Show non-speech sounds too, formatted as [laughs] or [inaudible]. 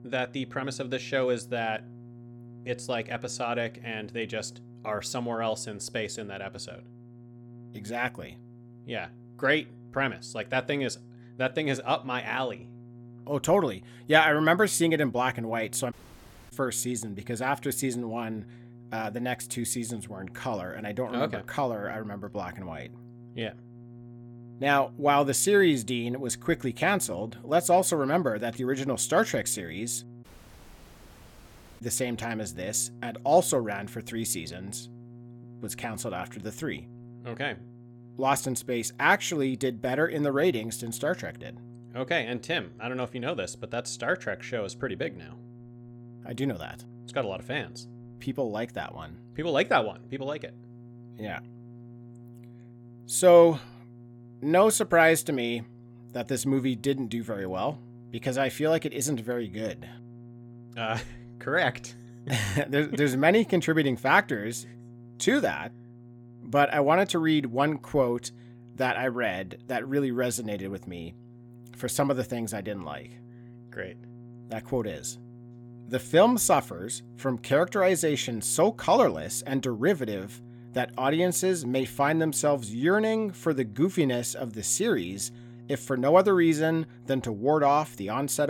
that the premise of the show is that it's like episodic and they just are somewhere else in space in that episode. Exactly. Yeah, great premise. Like that thing is that thing is up my alley. Oh, totally. Yeah, I remember seeing it in black and white, so I first season because after season 1 uh, the next two seasons were in color, and I don't remember okay. color. I remember black and white. Yeah. Now, while the series Dean was quickly canceled, let's also remember that the original Star Trek series, basically the same time as this and also ran for three seasons, was canceled after the three. Okay. Lost in Space actually did better in the ratings than Star Trek did. Okay. And Tim, I don't know if you know this, but that Star Trek show is pretty big now. I do know that. It's got a lot of fans people like that one people like that one people like it yeah so no surprise to me that this movie didn't do very well because i feel like it isn't very good uh, correct [laughs] [laughs] there's, there's many contributing factors to that but i wanted to read one quote that i read that really resonated with me for some of the things i didn't like great that quote is the film suffers from characterization so colorless and derivative that audiences may find themselves yearning for the goofiness of the series if for no other reason than to ward off the onset